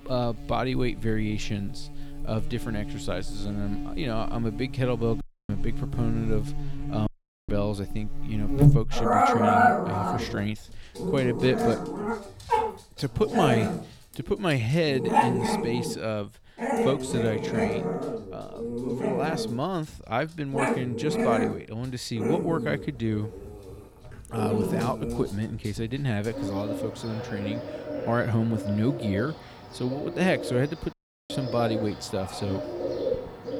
uh, body weight variations of different exercises and i'm you know i'm a big kettlebell guy i'm a big proponent of um, barbells i think you know folks should be training uh, for strength quite a bit but to put my to put my head in the space of folks that i train um, over the last month i've been working just body weight i wanted to see what work i could do uh, without equipment in case i didn't have it because a lot of the folks that i'm training are at home with no gear so what the heck so i had to put some body weight stuff so